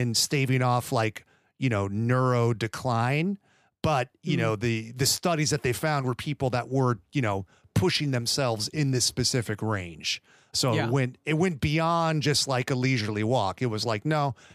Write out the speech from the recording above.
staving off like you know neuro decline but you mm. know the the studies that they found were people that were you know pushing themselves in this specific range so yeah. it went it went beyond just like a leisurely walk it was like no